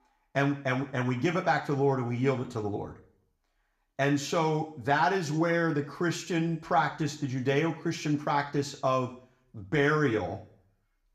and, and, and we give it back to the Lord and we yield it to the Lord. And so that is where the Christian practice, the Judeo Christian practice of burial